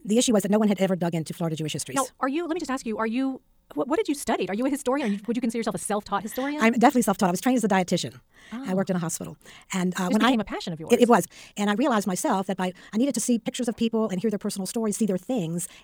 The issue was that no one had ever dug into Florida Jewish history. Now, are you? Let me just ask you: Are you? What did what you studied? Are you a historian? Are you, would you consider yourself a self-taught historian? I'm definitely self-taught. I was trained as a dietitian. Oh. I worked in a hospital. And uh, when I became a passion of yours, it it was, and I realized myself that by I needed to see pictures of people and hear their personal stories, see their things,